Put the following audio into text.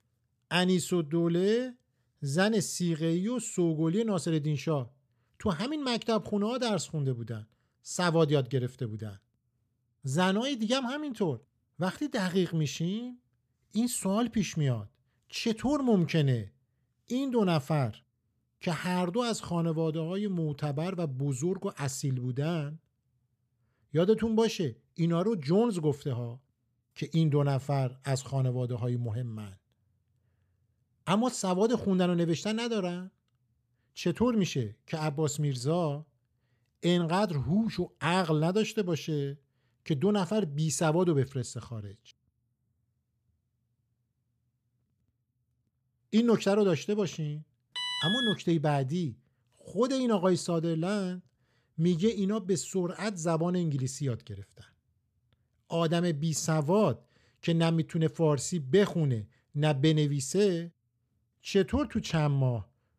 انیس و دوله زن سیغهی و سوگولی ناصر دینشا تو همین مکتب خونه ها درس خونده بودن سواد یاد گرفته بودن زنهای دیگه هم همینطور وقتی دقیق میشیم این سوال پیش میاد چطور ممکنه این دو نفر که هر دو از خانواده های معتبر و بزرگ و اصیل بودن یادتون باشه اینا رو جونز گفته ها که این دو نفر از خانواده های مهمن اما سواد خوندن و نوشتن ندارن چطور میشه که عباس میرزا انقدر هوش و عقل نداشته باشه که دو نفر بی سواد و بفرسته خارج این نکته رو داشته باشین اما نکته بعدی خود این آقای سادرلند میگه اینا به سرعت زبان انگلیسی یاد گرفتن آدم بی سواد که نمیتونه فارسی بخونه نه بنویسه چطور تو چند ماه